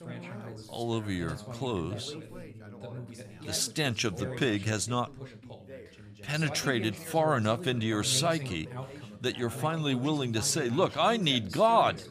all over your clothes. The stench of the pig has not penetrated far enough into your psyche that you're finally willing to say, Look, I need God.